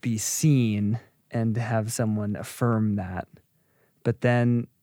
be seen and to have someone affirm that but then